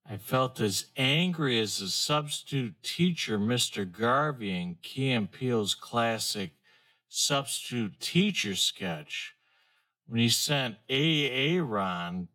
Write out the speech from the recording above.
i felt as angry as the substitute teacher mr garvey in kmpo's classic substitute teacher sketch when he sent A.A. Ron